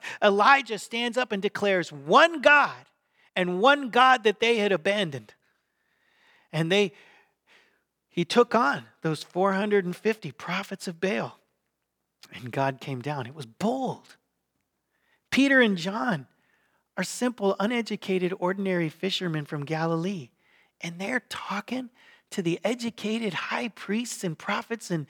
Elijah stands up and declares, One God. And one God that they had abandoned. And they, he took on those 450 prophets of Baal, and God came down. It was bold. Peter and John are simple, uneducated, ordinary fishermen from Galilee, and they're talking to the educated high priests and prophets and,